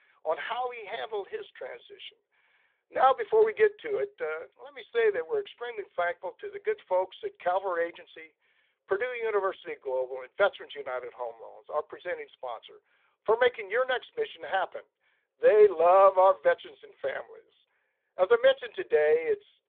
on how he handled his transition. Now, before we get to it, uh, let me say that we're extremely thankful to the good folks at Calvert Agency, Purdue University Global, and Veterans United Home Loans, our presenting sponsor, for making your next mission happen. They love our veterans and families. As I mentioned today, it's,